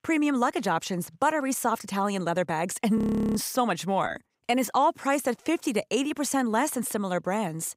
premium luggage options, buttery soft Italian leather bags, and so much more. And is all priced at 50 to 80% less than similar brands.